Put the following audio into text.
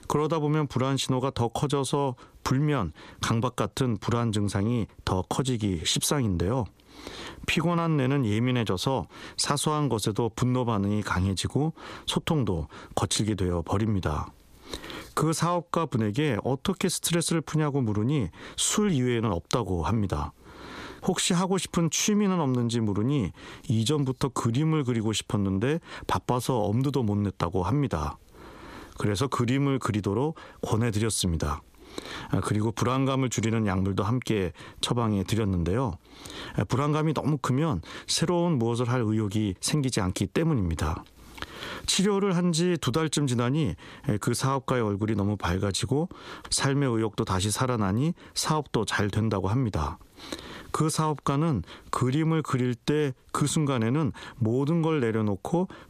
그러다 보면 불안 신호가 더 커져서 불면, 강박 같은 불안 증상이 더 커지기 쉽상인데요. 피곤한 내는 예민해져서 사소한 것에도 분노 반응이 강해지고 소통도 거칠게 되어 버립니다. 그 사업가 분에게 어떻게 스트레스를 푸냐고 물으니 술 이외에는 없다고 합니다. 혹시 하고 싶은 취미는 없는지 물으니 이전부터 그림을 그리고 싶었는데 바빠서 엄두도 못 냈다고 합니다. 그래서 그림을 그리도록 권해드렸습니다. 그리고 불안감을 줄이는 약물도 함께 처방해 드렸는데요. 불안감이 너무 크면 새로운 무엇을 할 의욕이 생기지 않기 때문입니다. 치료를 한지두 달쯤 지나니 그 사업가의 얼굴이 너무 밝아지고 삶의 의욕도 다시 살아나니 사업도 잘 된다고 합니다. 그 사업가는 그림을 그릴 때그 순간에는 모든 걸 내려놓고